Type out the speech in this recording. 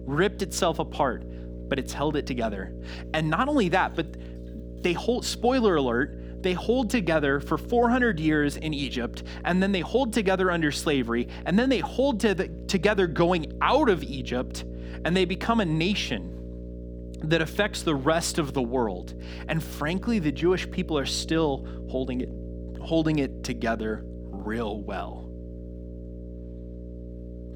ripped itself apart, but it's held it together. And not only that, but they hold, spoiler alert, they hold together for 400 years in Egypt, and then they hold together under slavery, and then they hold to the, together going out of Egypt. And they become a nation that affects the rest of the world. And frankly, the Jewish people are still holding it, holding it together real well.